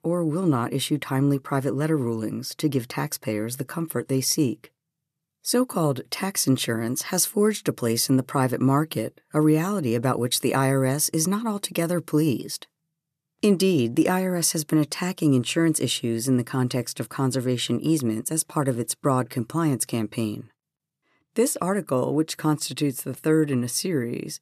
or will not issue timely private letter rulings to give taxpayers the comfort they seek. So-called tax insurance has forged a place in the private market, a reality about which the IRS is not altogether pleased. Indeed, the IRS has been attacking insurance issues in the context of conservation easements as part of its broad compliance campaign. This article, which constitutes the third in a series,